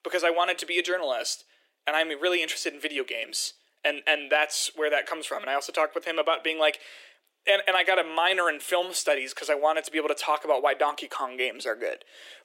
because I wanted to be a journalist and i'm really interested in video games and and that's where that comes from and i also talked with him about being like and and i got a minor in film studies cuz i wanted to be able to talk about why donkey kong games are good